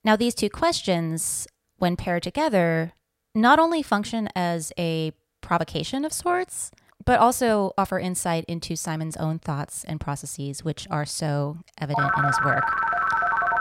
Now, these two questions, when paired together, not only function as a provocation of sorts, but also offer insight into Simon's own thoughts and processes, which are so evident in his work.